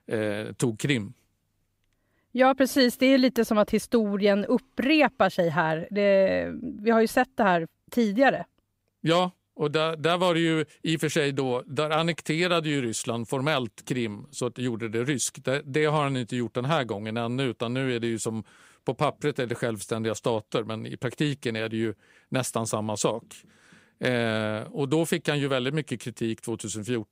eh, tog Krim. Ja, precis. Det är lite som att historien upprepar sig här. Det, vi har ju sett det här tidigare. Ja, och där, där var det ju i och för sig då, där annekterade ju Ryssland formellt Krim, så att det gjorde det ryskt. Det, det har han inte gjort den här gången ännu. Nu är det ju som på pappret är det självständiga stater, men i praktiken är det ju nästan samma sak. Och då fick han ju väldigt mycket kritik